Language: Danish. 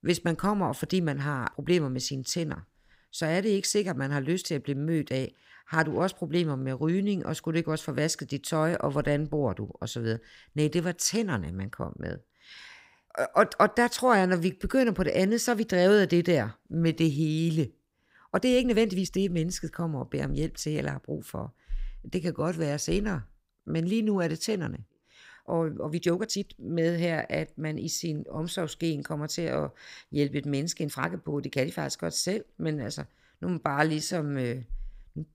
Hvis man kommer, og fordi man har problemer med sine tænder, så er det ikke sikkert, at man har lyst til at blive mødt af, har du også problemer med rygning, og skulle du ikke også få vasket dit tøj, og hvordan bor du, osv.? Nej, det var tænderne, man kom med. Og, og der tror jeg, at når vi begynder på det andet, så er vi drevet af det der med det hele. Og det er ikke nødvendigvis det, mennesket kommer og beder om hjælp til eller har brug for. Det kan godt være senere, men lige nu er det tænderne. Og, og vi joker tit med her, at man i sin omsorgsgen kommer til at hjælpe et menneske en frakke på. Det kan de faktisk godt selv, men altså, nu, man bare ligesom,